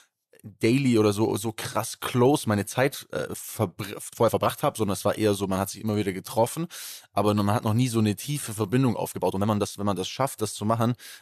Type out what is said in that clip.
daily oder so so krass close meine Zeit äh, verbr- vorher verbracht habe, sondern es war eher so, man hat sich immer wieder getroffen, aber man hat noch nie so eine tiefe Verbindung aufgebaut und wenn man das wenn man das schafft, das zu machen,